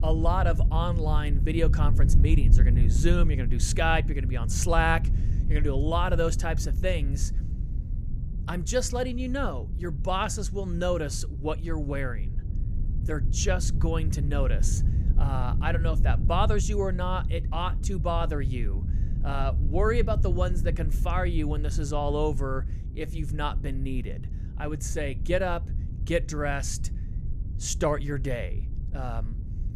a lot of online video conference meetings. You're gonna do Zoom, you're gonna do Skype, you're gonna be on Slack, you're gonna do a lot of those types of things. I'm just letting you know your bosses will notice what you're wearing. They're just going to notice. Uh, I don't know if that bothers you or not. It ought to bother you. Uh, worry about the ones that can fire you when this is all over if you've not been needed. I would say get up, get dressed, start your day, um,